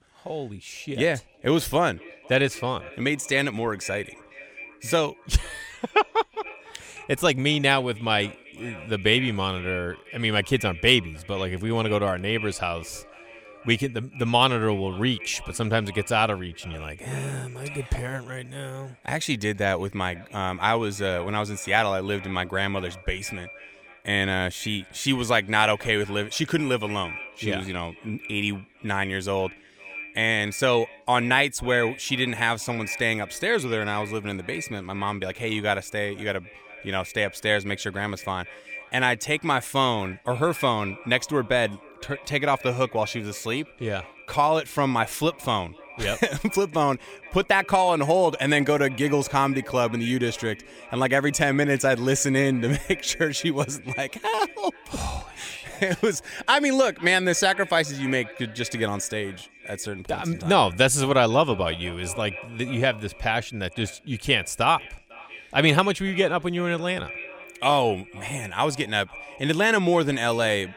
Holy shit. Yeah, it was fun. That is fun. It made stand up more exciting. So It's like me now with my the baby monitor. I mean, my kids aren't babies, but like if we want to go to our neighbor's house, we can. the, the monitor will reach, but sometimes it gets out of reach, and you are like, oh, "Am I Damn. a good parent right now?" I actually did that with my. Um, I was uh, when I was in Seattle. I lived in my grandmother's basement, and uh, she she was like not okay with living. She couldn't live alone. She yeah. was you know eighty nine years old, and so on nights where she didn't have someone staying upstairs with her, and I was living in the basement, my mom would be like, "Hey, you got to stay. You got to." You know, stay upstairs, make sure grandma's fine, and I'd take my phone or her phone next to her bed, ter- take it off the hook while she was asleep. Yeah, call it from my flip phone. Yep. flip phone. Put that call on hold, and then go to Giggles Comedy Club in the U District. And like every ten minutes, I'd listen in to make sure she wasn't like, "Help!" Holy shit. it was. I mean, look, man, the sacrifices you make just to get on stage at certain uh, times. No, or... this is what I love about you is like that you have this passion that just you can't stop. I mean, how much were you getting up when you were in Atlanta? Oh man, I was getting up in Atlanta more than L.A. Uh,